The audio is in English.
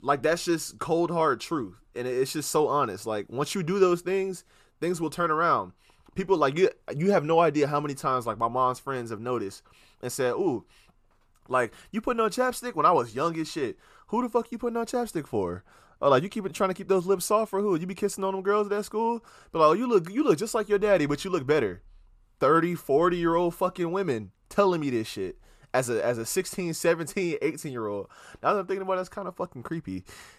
like, that's just cold hard truth, and it's just so honest. Like, once you do those things, things will turn around. People like you—you you have no idea how many times like my mom's friends have noticed and said, "Ooh, like you putting on chapstick when I was young as shit." Who the fuck you putting on chapstick for? Oh like you keep trying to keep those lips soft for who? You be kissing on them girls at that school? But like, oh you look you look just like your daddy, but you look better. 30, 40 year old fucking women telling me this shit as a as a 16, 17, 18 year old. Now that I'm thinking about it, that's kinda of fucking creepy.